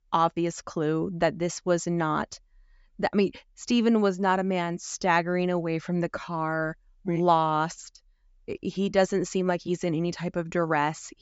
obvious clue that this was not. That I mean, Stephen was not a man staggering away from the car, right. lost. He doesn't seem like he's in any type of duress.